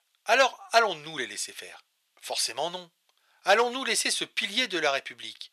Alors, allons-nous les laisser faire Forcément non. Allons-nous laisser ce pilier de la République,